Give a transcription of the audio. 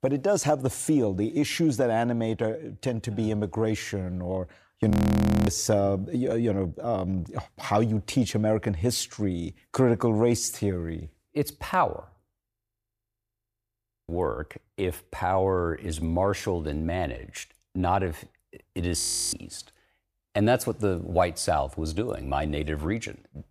but it does have the feel. The issues that animate are, tend to be immigration or." You know, this uh, you, you know, um, how you teach American history, critical race theory. It's power. work if power is marshaled and managed, not if it is seized. And that's what the white South was doing, my native region.